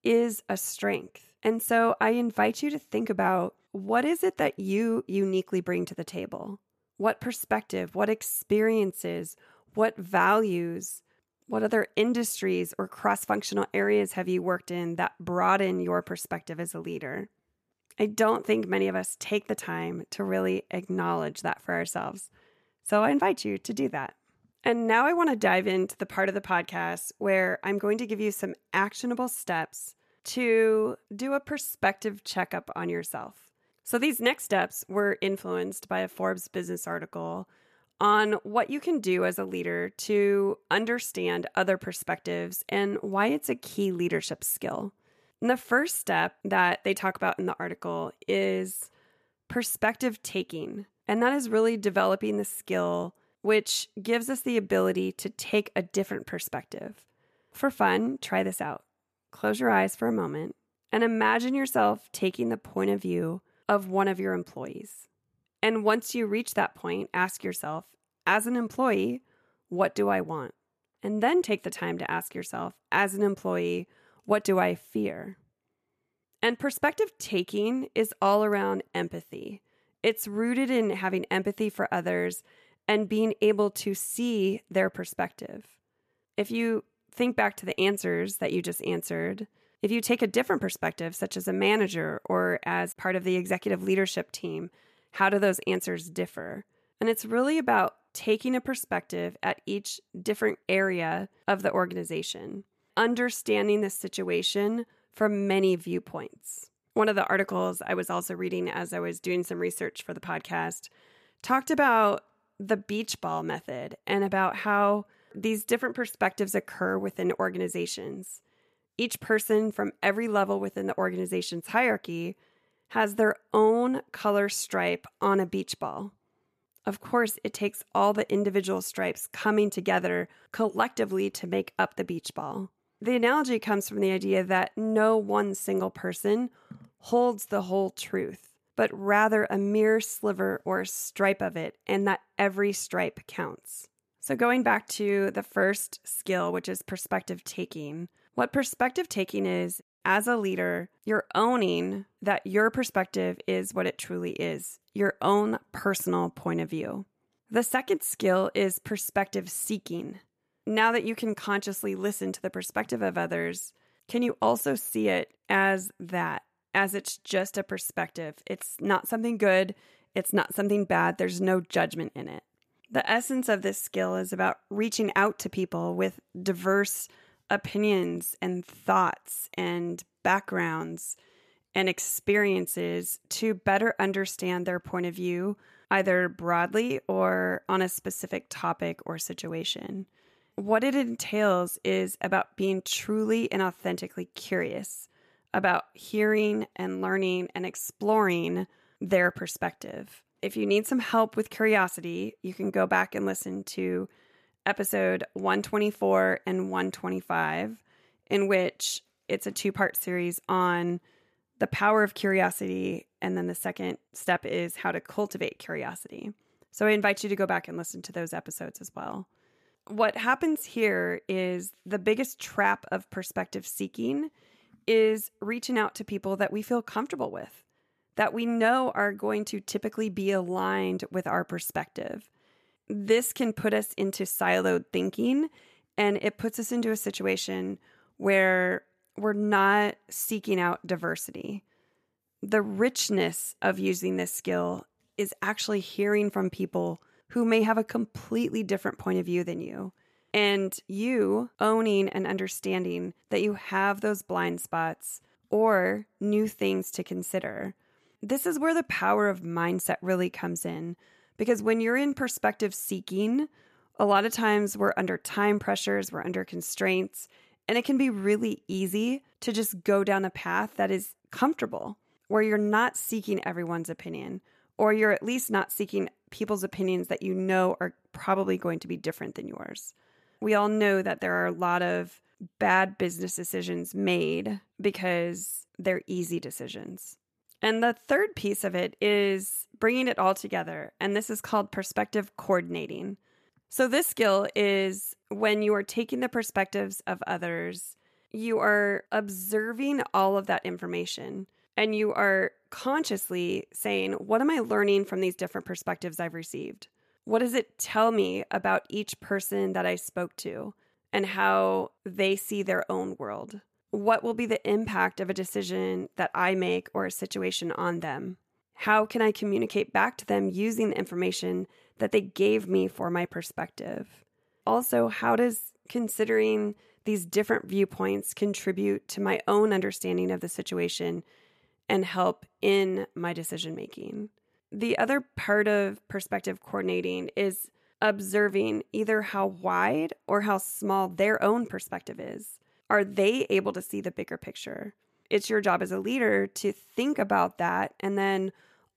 is a strength. And so I invite you to think about what is it that you uniquely bring to the table? What perspective, what experiences, what values. What other industries or cross functional areas have you worked in that broaden your perspective as a leader? I don't think many of us take the time to really acknowledge that for ourselves. So I invite you to do that. And now I want to dive into the part of the podcast where I'm going to give you some actionable steps to do a perspective checkup on yourself. So these next steps were influenced by a Forbes business article on what you can do as a leader to understand other perspectives and why it's a key leadership skill and the first step that they talk about in the article is perspective taking and that is really developing the skill which gives us the ability to take a different perspective for fun try this out close your eyes for a moment and imagine yourself taking the point of view of one of your employees and once you reach that point, ask yourself, as an employee, what do I want? And then take the time to ask yourself, as an employee, what do I fear? And perspective taking is all around empathy. It's rooted in having empathy for others and being able to see their perspective. If you think back to the answers that you just answered, if you take a different perspective, such as a manager or as part of the executive leadership team, how do those answers differ? And it's really about taking a perspective at each different area of the organization, understanding the situation from many viewpoints. One of the articles I was also reading as I was doing some research for the podcast talked about the beach ball method and about how these different perspectives occur within organizations. Each person from every level within the organization's hierarchy. Has their own color stripe on a beach ball. Of course, it takes all the individual stripes coming together collectively to make up the beach ball. The analogy comes from the idea that no one single person holds the whole truth, but rather a mere sliver or stripe of it, and that every stripe counts. So going back to the first skill, which is perspective taking, what perspective taking is, as a leader, you're owning that your perspective is what it truly is, your own personal point of view. The second skill is perspective seeking. Now that you can consciously listen to the perspective of others, can you also see it as that as it's just a perspective? It's not something good, it's not something bad. There's no judgment in it. The essence of this skill is about reaching out to people with diverse Opinions and thoughts and backgrounds and experiences to better understand their point of view, either broadly or on a specific topic or situation. What it entails is about being truly and authentically curious about hearing and learning and exploring their perspective. If you need some help with curiosity, you can go back and listen to. Episode 124 and 125, in which it's a two part series on the power of curiosity. And then the second step is how to cultivate curiosity. So I invite you to go back and listen to those episodes as well. What happens here is the biggest trap of perspective seeking is reaching out to people that we feel comfortable with, that we know are going to typically be aligned with our perspective. This can put us into siloed thinking, and it puts us into a situation where we're not seeking out diversity. The richness of using this skill is actually hearing from people who may have a completely different point of view than you, and you owning and understanding that you have those blind spots or new things to consider. This is where the power of mindset really comes in. Because when you're in perspective seeking, a lot of times we're under time pressures, we're under constraints, and it can be really easy to just go down a path that is comfortable, where you're not seeking everyone's opinion, or you're at least not seeking people's opinions that you know are probably going to be different than yours. We all know that there are a lot of bad business decisions made because they're easy decisions. And the third piece of it is bringing it all together. And this is called perspective coordinating. So, this skill is when you are taking the perspectives of others, you are observing all of that information and you are consciously saying, What am I learning from these different perspectives I've received? What does it tell me about each person that I spoke to and how they see their own world? What will be the impact of a decision that I make or a situation on them? How can I communicate back to them using the information that they gave me for my perspective? Also, how does considering these different viewpoints contribute to my own understanding of the situation and help in my decision making? The other part of perspective coordinating is observing either how wide or how small their own perspective is. Are they able to see the bigger picture? It's your job as a leader to think about that and then